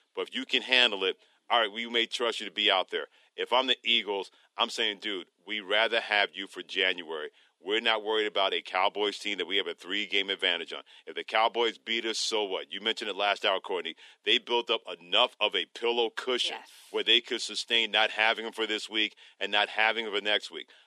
but if you can handle it, all right, we may trust you to be out there. If I'm the Eagles, I'm saying, dude, we'd rather have you for January. We're not worried about a Cowboys team that we have a three game advantage on. If the Cowboys beat us, so what? You mentioned it last hour, Courtney. They built up enough of a pillow cushion yes. where they could sustain not having him for this week and not having him for next week.